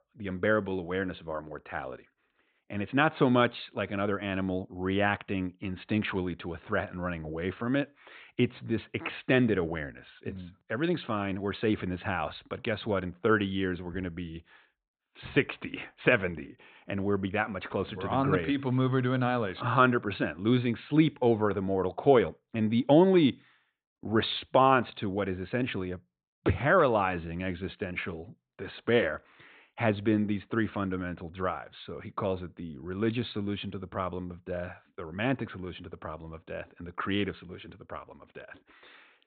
the unbearable awareness of our mortality. And it's not so much like another animal reacting instinctually to a threat and running away from it. It's this extended awareness. It's mm. everything's fine, we're safe in this house. But guess what? In 30 years, we're going to be. 60, 70 and we'll be that much closer We're to the on grave. On the people mover to annihilation. 100% losing sleep over the mortal coil. And the only response to what is essentially a paralyzing existential despair has been these three fundamental drives. So he calls it the religious solution to the problem of death, the romantic solution to the problem of death and the creative solution to the problem of death.